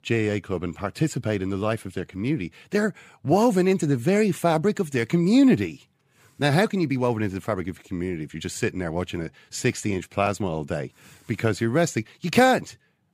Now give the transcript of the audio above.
JA club and participate in the life of their community. They're woven into the very fabric of their community. Now, how can you be woven into the fabric of your community if you're just sitting there watching a 60 inch plasma all day because you're wrestling? You can't